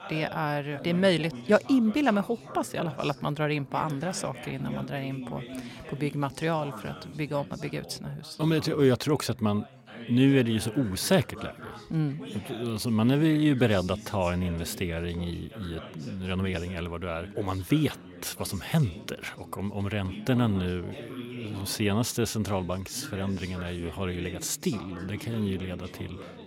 det är, det är möjligt. Jag inbillar mig, hoppas i alla fall, att man drar in på andra saker innan man drar in på, på byggmaterial för att bygga om och bygga ut sina hus. Ja, men jag, tror, och jag tror också att man nu är det ju så osäkert läge. Mm. Alltså man är ju beredd att ta en investering i, i en renovering eller vad det är och man vet Om vad som händer och om om räntorna nu senaste centralbanksförändringarna har det ju legat still och det kan ju leda till